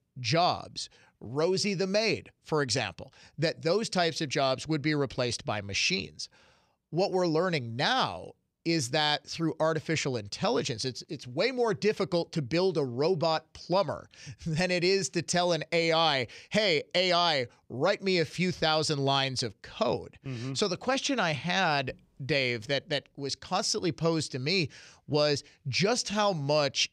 jobs, Rosie the maid, for example, that those types of jobs would be replaced by machines. What we're learning now is that through artificial intelligence it's it's way more difficult to build a robot plumber than it is to tell an ai hey ai write me a few thousand lines of code mm-hmm. so the question i had dave that that was constantly posed to me was just how much